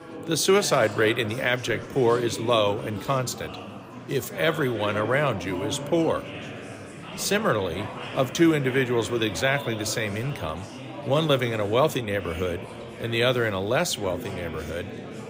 the suicide rate in the abject poor is low and constant if everyone around you is poor. Similarly, of two individuals with exactly the same income, one living in a wealthy neighborhood and the other in a less wealthy neighborhood,